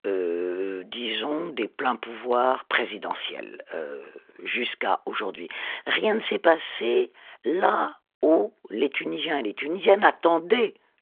disons, des pleins pouvoirs présidentiels. Euh, jusqu'à aujourd'hui. Rien ne s'est passé là où les Tunisiens et les Tunisiennes attendaient